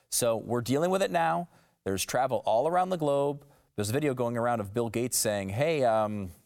So we're dealing with it now. There's travel all around the globe. There's a video going around of Bill Gates saying, hey, um,